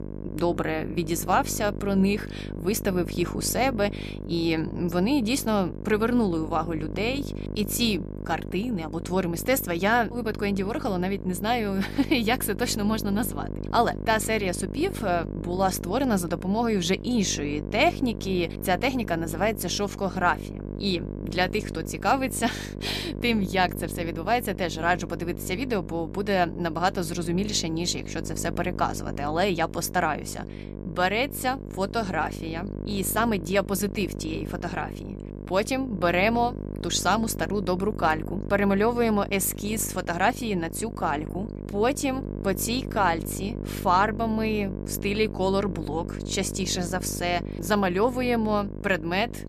добре відізвався про них, виставив їх у себе. І вони дійсно привернули увагу людей. І ці... Картини або твори мистецтва. Я у випадку Енді Ворхала навіть не знаю, як це точно можна назвати. Але та серія супів була створена за допомогою вже іншої техніки. Ця техніка називається шовкографія. І для тих, хто цікавиться тим, як це все відбувається, теж раджу подивитися відео, бо буде набагато зрозуміліше, ніж якщо це все переказувати. Але я постараюся: береться фотографія і саме діапозитив тієї фотографії. Потім беремо. Ту ж саму стару добру кальку. Перемальовуємо ескіз з фотографії на цю кальку. Потім по цій кальці фарбами в стилі колор-блок, частіше за все, замальовуємо предмет,